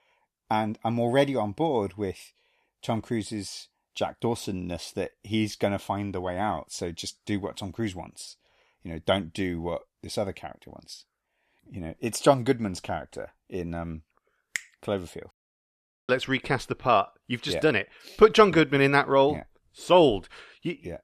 and I'm already on board with Tom Cruise's Jack Dawsonness that he's going to find the way out. So just do what Tom Cruise wants. You know, don't do what this other character wants. You know, it's John Goodman's character in um, Cloverfield. let's recast the part. You've just yeah. done it. Put John Goodman in that role. Yeah. Sold, you, yeah,